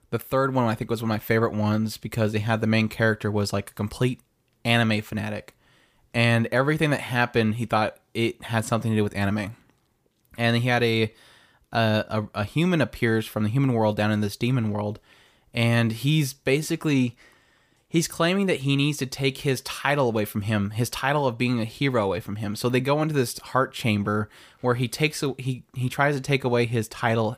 the third one I think was one of my favorite ones because they had the main character was like a complete anime fanatic, and everything that happened, he thought it had something to do with anime. And he had a a, a human appears from the human world down in this demon world, and he's basically he's claiming that he needs to take his title away from him, his title of being a hero away from him. So they go into this heart chamber where he takes a, he he tries to take away his title